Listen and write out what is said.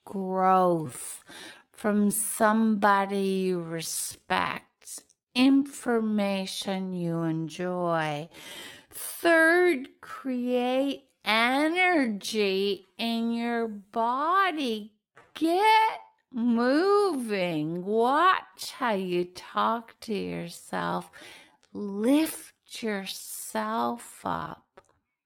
growth from somebody you respect, information you enjoy. Third, create energy in your body. Get moving. Watch how you talk to yourself, lift yourself up.